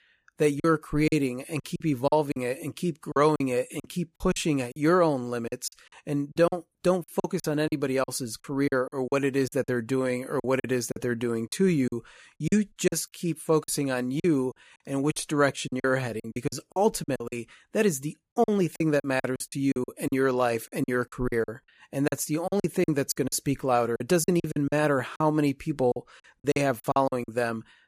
that you're creating and keep evolving it and keep growing it and keep pushing at your own limits and don't don't focus on anybody else's career or what it is that they're doing or what it is that they're doing to you. You just keep focusing on you and which direction you're heading because ultimately that is the only thing that matters to you and your life and your career. And that's the only thing that's going to speak louder. It doesn't even matter how many people they have following them,